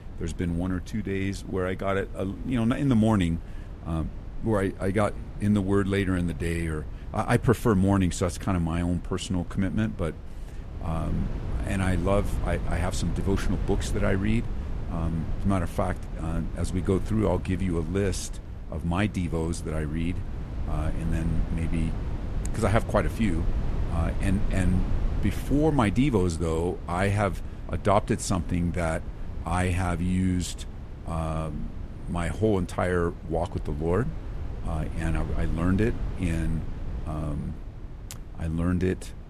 there's been one or two days where I got it, uh, you know, in the morning, um, where I, I got in the word later in the day. Or I, I prefer morning. So that's kind of my own personal commitment. But, um, and I love. I, I have some devotional books that I read. Um, as a matter of fact, uh, as we go through, I'll give you a list of my devos that I read, uh, and then maybe because I have quite a few. Uh, and and before my devos, though, I have adopted something that I have used um, my whole entire walk with the Lord, uh, and I, I learned it in. Um, I learned it.